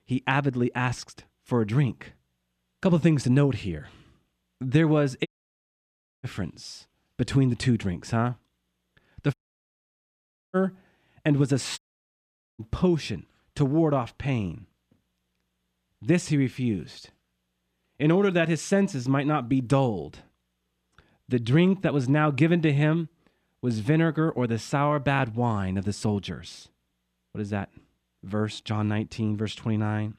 he avidly asked for a drink a couple of things to note here there was difference between the two drinks huh the myrrh and was a stupefying potion to ward off pain this he refused in order that his senses might not be dulled. The drink that was now given to him was vinegar or the sour bad wine of the soldiers. What is that? Verse John 19, verse